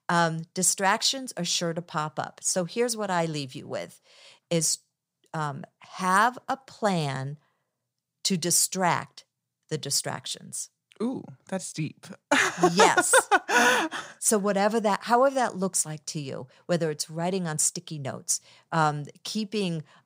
Um, distractions are sure to pop up so here's what i leave you with is um, have a plan to distract the distractions Ooh, that's deep. yes. So whatever that, however that looks like to you, whether it's writing on sticky notes, um, keeping